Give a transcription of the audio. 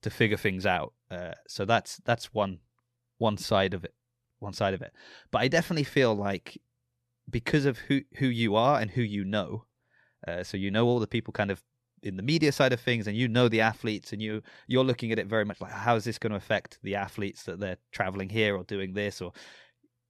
to figure things out uh, so that's that's one one side of it one side of it but i definitely feel like because of who who you are and who you know uh, so you know all the people kind of in the media side of things and you know the athletes and you you're looking at it very much like how is this going to affect the athletes that they're travelling here or doing this or